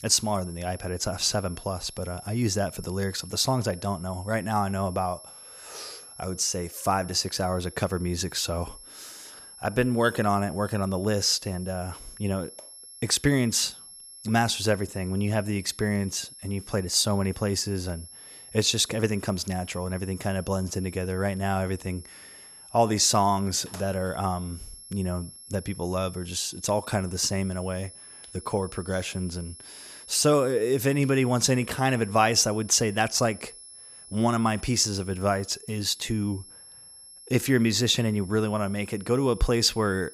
it's smaller than the iPad. It's a seven plus, but uh, I use that for the lyrics of the songs I don't know. Right now, I know about I would say five to six hours of cover music, so. I've been working on it, working on the list, and uh, you know, experience masters everything. When you have the experience and you've played it so many places and it's just everything comes natural and everything kind of blends in together right now, everything all these songs that are um, you know, that people love are just it's all kind of the same in a way, the chord progressions and so if anybody wants any kind of advice, I would say that's like one of my pieces of advice is to if you're a musician and you really want to make it, go to a place where